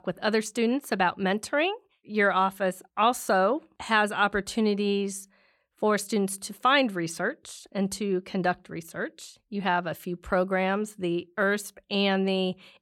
with other students about mentoring. Your office also has opportunities for students to find research and to conduct research. You have a few programs the ERSP and the